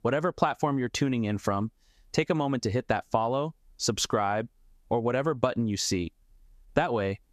Whatever platform you're tuning in from, take a moment to hit that follow, subscribe, or whatever button you see. That way,